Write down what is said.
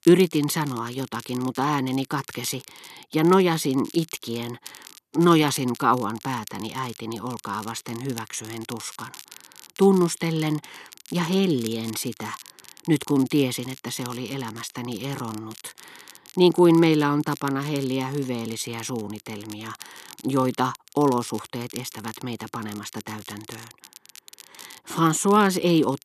Yritin sanoa jotakin, mutta ääneni katkesi ja nojasin itkien, nojasin kauan päätäni äitini olkaa vasten hyväksyen tuskan. Tunnustellen ja hellien sitä, nyt kun tiesin, että se oli elämästäni eronnut niin kuin meillä on tapana helliä hyveellisiä suunnitelmia, joita olosuhteet estävät meitä panemasta täytäntöön. Françoise ei